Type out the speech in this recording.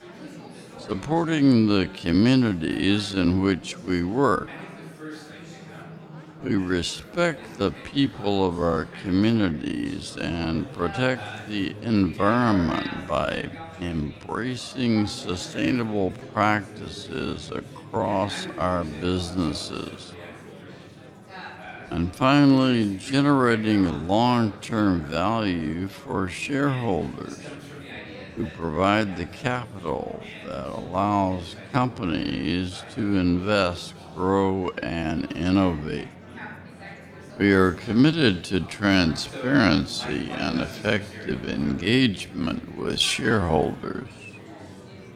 supporting the communities in which we work. We respect the people of our communities and protect the environment by embracing sustainable practices across our businesses. And finally, generating long term value for shareholders who provide the capital that allows companies to invest, grow, and innovate. We are committed to transparency and effective engagement with shareholders.